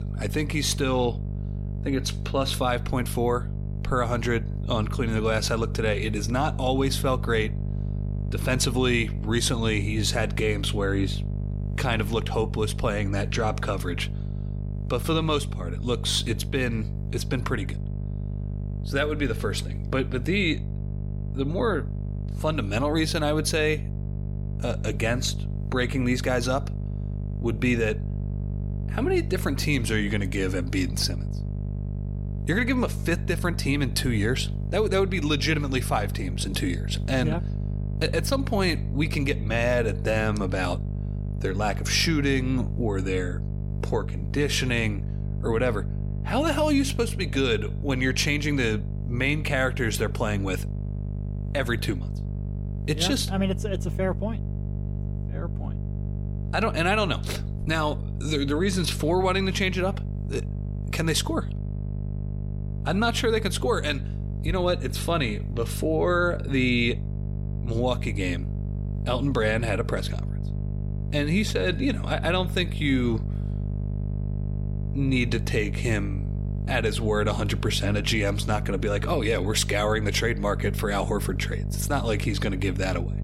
I think he's still, I think it's plus five point four per hundred. On cleaning the glass, I look today. It has not always felt great defensively. Recently, he's had games where he's kind of looked hopeless playing that drop coverage. But for the most part, it looks it's been it's been pretty good. So that would be the first thing. But but the the more fundamental reason I would say uh, against breaking these guys up would be that how many different teams are you going to give Embiid and Simmons? You're going to give him a fifth different team in two years. That would, that would be legitimately five teams in 2 years and yeah. at some point we can get mad at them about their lack of shooting or their poor conditioning or whatever how the hell are you supposed to be good when you're changing the main characters they're playing with every 2 months it's yeah. just i mean it's it's a fair point it is a fair point i don't and i don't know now the the reason's for wanting to change it up can they score i'm not sure they can score and you know what? It's funny. Before the Milwaukee game, Elton Brand had a press conference. And he said, you know, I, I don't think you need to take him at his word 100%. A GM's not going to be like, oh, yeah, we're scouring the trade market for Al Horford trades. It's not like he's going to give that away.